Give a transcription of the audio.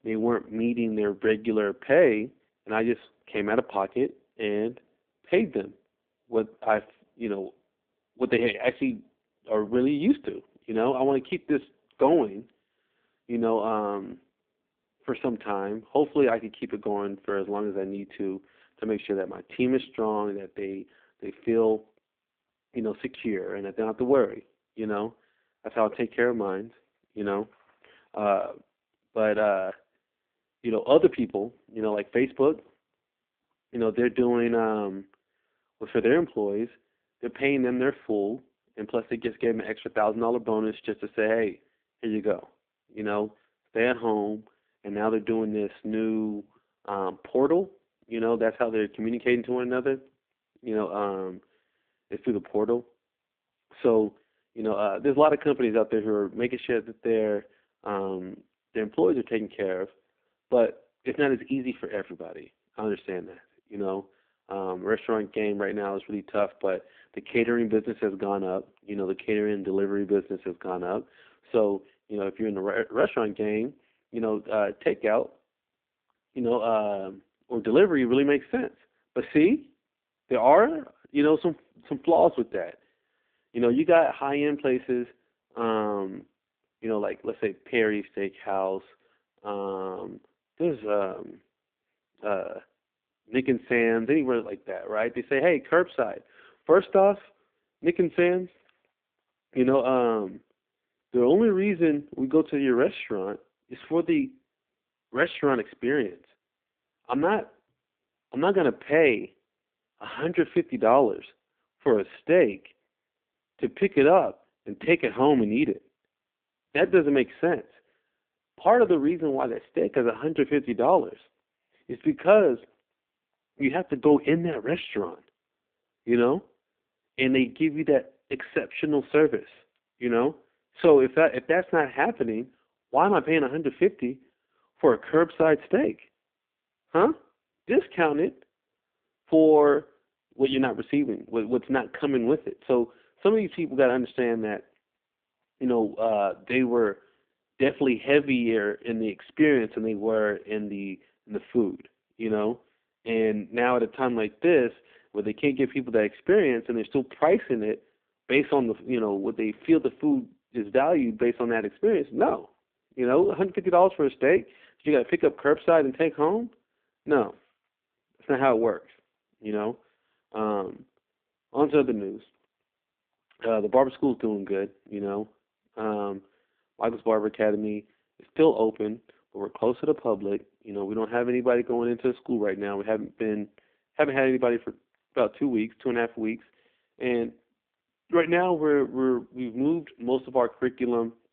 they weren't meeting their regular pay, and I just came out of pocket and paid them what I, have you know, what they actually are really used to. You know, I want to keep this going. You know, um, for some time. Hopefully, I can keep it going for as long as I need to to make sure that my team is strong, that they they feel, you know, secure and that they don't have to worry. You know, that's how I take care of minds. You know. Uh, but uh, you know, other people, you know, like Facebook, you know, they're doing um, with well, for their employees, they're paying them their full, and plus they just gave them an extra thousand dollar bonus just to say, hey, here you go, you know, stay at home, and now they're doing this new um, portal, you know, that's how they're communicating to one another, you know, um, it's through the portal. So you know, uh, there's a lot of companies out there who are making sure that they're um, the employees are taken care of, but it's not as easy for everybody. I understand that you know. Um, restaurant game right now is really tough, but the catering business has gone up. You know, the catering delivery business has gone up. So, you know, if you're in the re- restaurant game, you know, uh, takeout, you know, um, uh, or delivery really makes sense. But see, there are you know some, some flaws with that. You know, you got high end places, um. You know, like let's say Perry Steakhouse. Um, there's um uh Nick and Sam's, anywhere like that, right? They say, hey, curbside. First off, Nick and Sam's, you know, um, the only reason we go to your restaurant is for the restaurant experience. I'm not I'm not gonna pay a hundred and fifty dollars for a steak to pick it up and take it home and eat it. That doesn't make sense. Part of the reason why that steak is $150 is because you have to go in that restaurant, you know, and they give you that exceptional service, you know? So if that if that's not happening, why am I paying $150 for a curbside steak? Huh? Discount it for what you're not receiving, what's not coming with it. So some of these people gotta understand that. You know, uh, they were definitely heavier in the experience than they were in the, in the food, you know? And now at a time like this, where they can't give people that experience and they're still pricing it based on the, you know, what they feel the food is valued based on that experience. No, you know, $150 for a steak. So you got to pick up curbside and take home. No, that's not how it works. You know, um, to other news, uh, the barber school is doing good, you know? Um, Michael's Barber Academy is still open, but we're close to the public. You know, we don't have anybody going into the school right now. We haven't been, haven't had anybody for about two weeks, two and a half weeks. And right now we're, we're we've moved most of our curriculum,